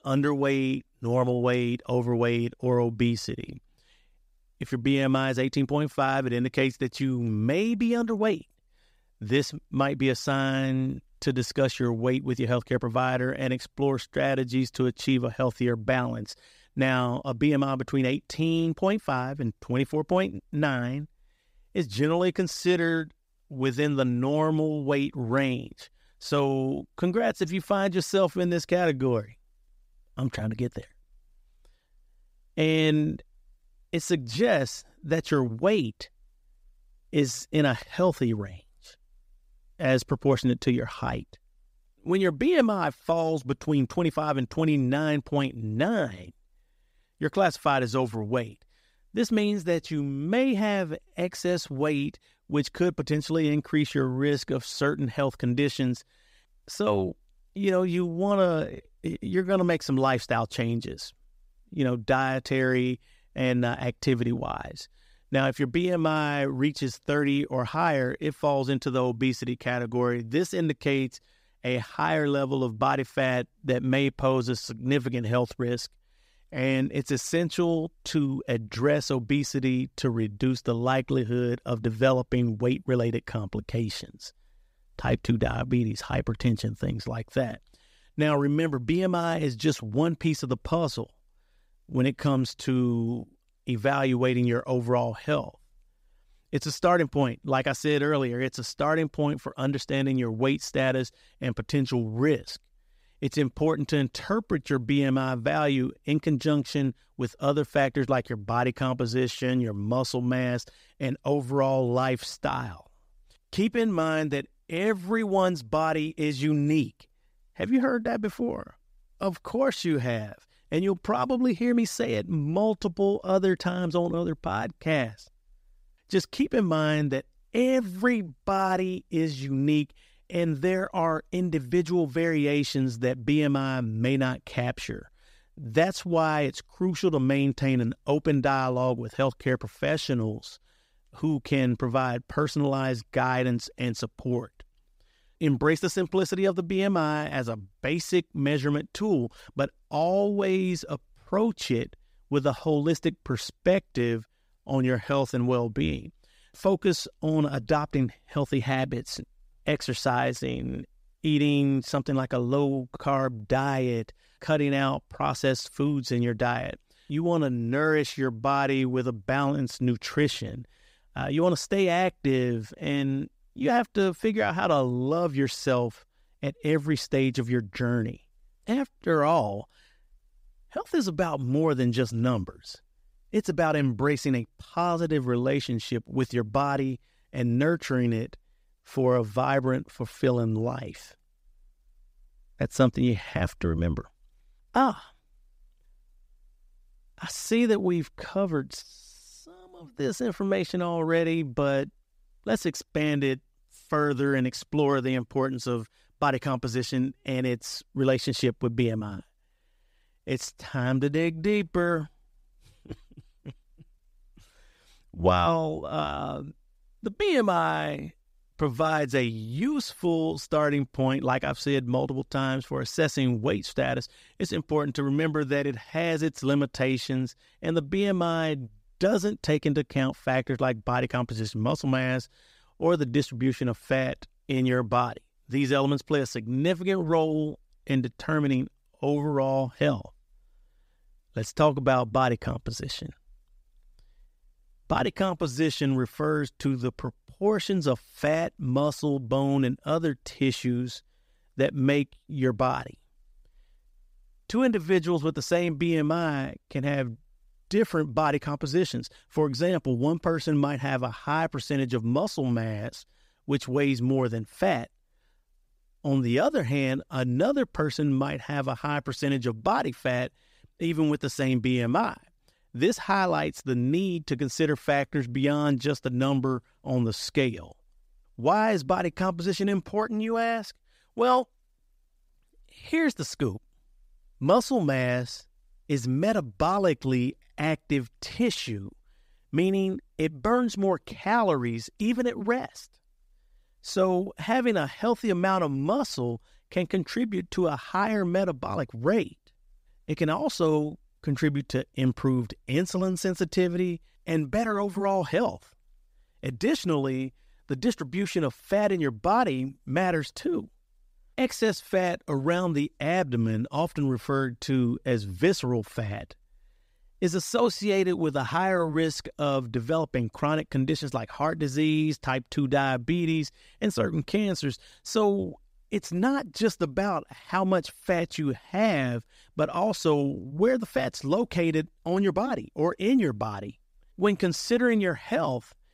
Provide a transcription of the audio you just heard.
underweight normal weight overweight or obesity if your BMI is 18.5, it indicates that you may be underweight. This might be a sign to discuss your weight with your healthcare provider and explore strategies to achieve a healthier balance. Now, a BMI between 18.5 and 24.9 is generally considered within the normal weight range. So, congrats if you find yourself in this category. I'm trying to get there. And it suggests that your weight is in a healthy range as proportionate to your height when your bmi falls between 25 and 29.9 you're classified as overweight this means that you may have excess weight which could potentially increase your risk of certain health conditions so you know you wanna you're gonna make some lifestyle changes you know dietary and uh, activity wise now if your bmi reaches 30 or higher it falls into the obesity category this indicates a higher level of body fat that may pose a significant health risk and it's essential to address obesity to reduce the likelihood of developing weight related complications type 2 diabetes hypertension things like that now remember bmi is just one piece of the puzzle when it comes to evaluating your overall health, it's a starting point. Like I said earlier, it's a starting point for understanding your weight status and potential risk. It's important to interpret your BMI value in conjunction with other factors like your body composition, your muscle mass, and overall lifestyle. Keep in mind that everyone's body is unique. Have you heard that before? Of course you have. And you'll probably hear me say it multiple other times on other podcasts. Just keep in mind that everybody is unique and there are individual variations that BMI may not capture. That's why it's crucial to maintain an open dialogue with healthcare professionals who can provide personalized guidance and support. Embrace the simplicity of the BMI as a basic measurement tool, but always approach it with a holistic perspective on your health and well being. Focus on adopting healthy habits, exercising, eating something like a low carb diet, cutting out processed foods in your diet. You wanna nourish your body with a balanced nutrition. Uh, you wanna stay active and you have to figure out how to love yourself at every stage of your journey. After all, health is about more than just numbers. It's about embracing a positive relationship with your body and nurturing it for a vibrant, fulfilling life. That's something you have to remember. Ah, I see that we've covered some of this information already, but. Let's expand it further and explore the importance of body composition and its relationship with BMI. It's time to dig deeper. wow. While uh, the BMI provides a useful starting point, like I've said multiple times, for assessing weight status, it's important to remember that it has its limitations and the BMI does. Doesn't take into account factors like body composition, muscle mass, or the distribution of fat in your body. These elements play a significant role in determining overall health. Let's talk about body composition. Body composition refers to the proportions of fat, muscle, bone, and other tissues that make your body. Two individuals with the same BMI can have. Different body compositions. For example, one person might have a high percentage of muscle mass, which weighs more than fat. On the other hand, another person might have a high percentage of body fat, even with the same BMI. This highlights the need to consider factors beyond just the number on the scale. Why is body composition important, you ask? Well, here's the scoop muscle mass. Is metabolically active tissue, meaning it burns more calories even at rest. So, having a healthy amount of muscle can contribute to a higher metabolic rate. It can also contribute to improved insulin sensitivity and better overall health. Additionally, the distribution of fat in your body matters too. Excess fat around the abdomen, often referred to as visceral fat, is associated with a higher risk of developing chronic conditions like heart disease, type 2 diabetes, and certain cancers. So it's not just about how much fat you have, but also where the fat's located on your body or in your body. When considering your health,